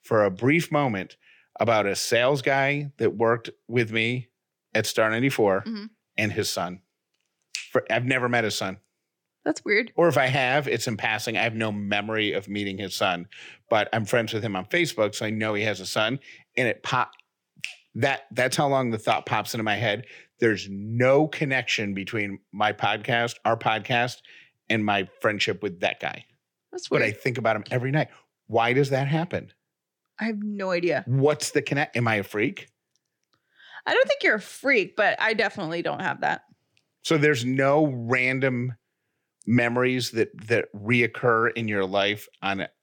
for a brief moment about a sales guy that worked with me at Star 94 mm-hmm. and his son. For, I've never met his son. That's weird. Or if I have, it's in passing. I have no memory of meeting his son, but I'm friends with him on Facebook. So I know he has a son. And it popped that that's how long the thought pops into my head there's no connection between my podcast our podcast and my friendship with that guy that's what i think about him every night why does that happen i have no idea what's the connect am i a freak i don't think you're a freak but i definitely don't have that so there's no random memories that that reoccur in your life on